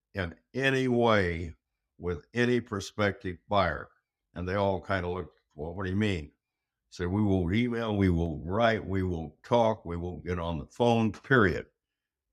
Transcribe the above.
in any way with any prospective buyer and they all kind of looked, well, what do you mean? so we will email, we will write, we will talk, we will not get on the phone period.